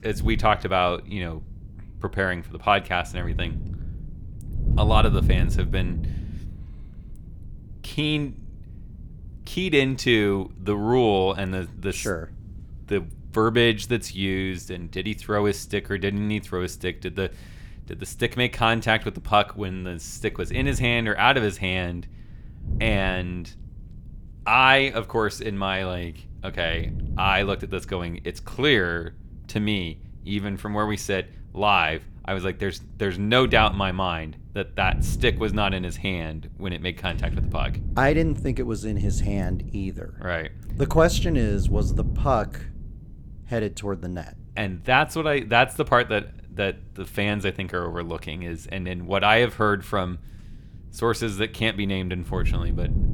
as we talked about, you know, preparing for the podcast and everything, a lot of the fans have been keen keyed into the rule and the the sure. the verbiage that's used and did he throw his stick or didn't he throw a stick did the did the stick make contact with the puck when the stick was in his hand or out of his hand and I of course in my like okay I looked at this going it's clear to me even from where we sit live I was like there's there's no doubt in my mind that that stick was not in his hand when it made contact with the puck I didn't think it was in his hand either Right The question is was the puck headed toward the net and that's what I that's the part that that the fans I think are overlooking is and and what I have heard from sources that can't be named unfortunately but